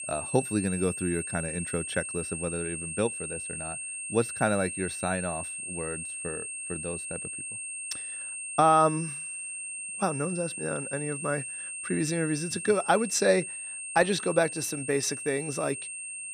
Uh, hopefully, going to go through your kind of intro checklist of whether they're even built for this or not. What's kind of like your sign-off words for for those type of people? Um, Wow, no one's asked me that on any of my previous interviews. It's a good. I would say I just go back to some basic things. Like